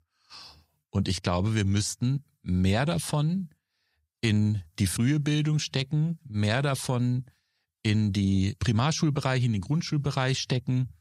Und ich glaube, wir müssten mehr davon in die frühe Bildung stecken, mehr davon in die Primarschulbereich, in den Grundschulbereich stecken